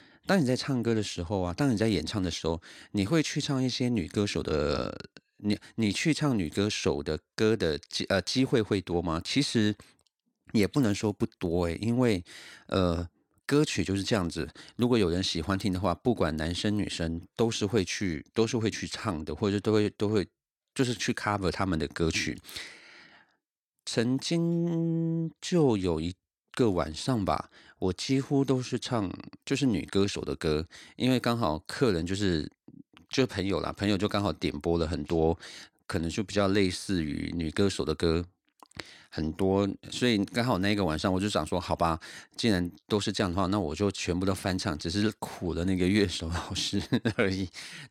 当你在唱歌的时候啊，当你在演唱的时候，你会去唱一些女歌手的，你你去唱女歌手的歌的机呃机会会多吗？其实也不能说不多诶、欸，因为呃歌曲就是这样子，如果有人喜欢听的话，不管男生女生都是会去都是会去唱的，或者都会都会就是去 cover 他们的歌曲。曾经就有一。个晚上吧，我几乎都是唱就是女歌手的歌，因为刚好客人就是就朋友啦，朋友就刚好点播了很多，可能就比较类似于女歌手的歌。很多，所以刚好那一个晚上，我就想说，好吧，既然都是这样的话，那我就全部都翻唱，只是苦了那个乐手老师而已